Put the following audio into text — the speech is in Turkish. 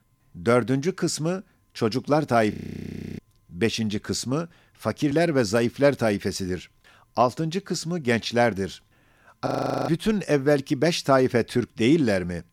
Dördüncü kısmı çocuklar taifesidir. 5. kısmı fakirler ve zayıflar taifesidir. 6. kısmı gençlerdir. Acaba bütün evvelki 5 taife Türk değiller mi?